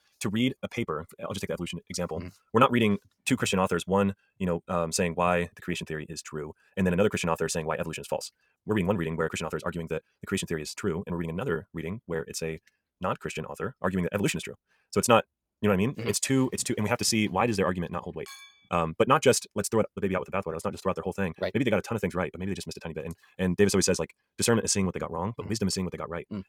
to read a paper, I'll just take the evolution example. Mm-hmm. We're not reading two Christian authors, one you know um, saying why the creation theory is true, and then another Christian author saying why evolution is false we're reading one reading where a christian author is arguing that the creation theory is true and we're reading another reading where it's a non-christian author arguing that evolution is true so it's not you know what i mean mm-hmm. it's too it's too and we have to see why does their argument not hold weight um but not just let's throw out the baby out with the bathwater let's not just throw out their whole thing right maybe they got a ton of things right but maybe they just missed a tiny bit and and davis always says like discernment is seeing what they got wrong but mm. wisdom is seeing what they got right mm.